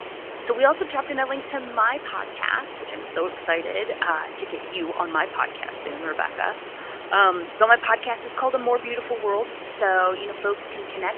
so we also dropped in a link to my podcast which i'm so excited uh, to get you on my podcast soon rebecca um, but my podcast is called a more beautiful world so you know folks can